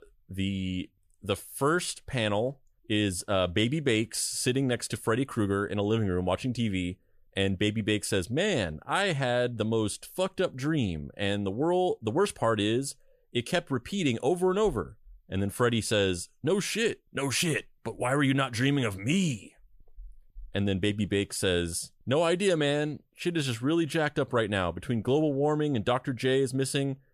the the first panel is uh, Baby Bakes sitting next to Freddy Krueger in a living room watching TV, and Baby Bakes says, "Man, I had the most fucked up dream, and the world. The worst part is it kept repeating over and over." And then Freddy says, "No shit, no shit. But why were you not dreaming of me?" and then baby bake says no idea man shit is just really jacked up right now between global warming and dr j is missing